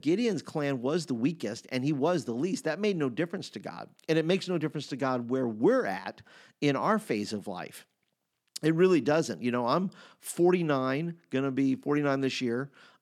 gideon's clan was the weakest and he was the least that made no difference to god and it makes no difference to god where we're at in our phase of life it really doesn't. You know, I'm 49, gonna be 49 this year.